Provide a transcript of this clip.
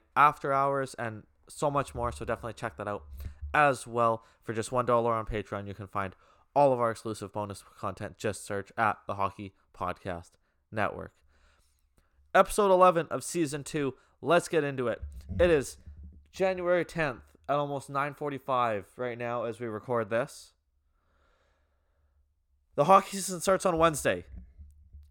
after hours and so much more. So definitely check that out as well. For just one dollar on Patreon, you can find all of our exclusive bonus content just search at the hockey podcast network episode 11 of season 2 let's get into it it is january 10th at almost 9.45 right now as we record this the hockey season starts on wednesday